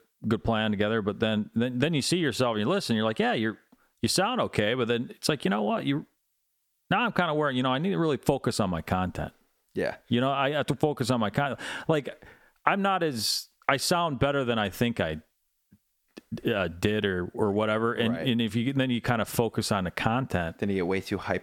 good plan together but then, then then you see yourself and you listen you're like yeah you're you sound okay but then it's like you know what you now I'm kind of worried. you know I need to really focus on my content. Yeah, you know, I have to focus on my kind. Con- like, I'm not as I sound better than I think I uh, did or or whatever. And right. and if you then you kind of focus on the content, then you get way too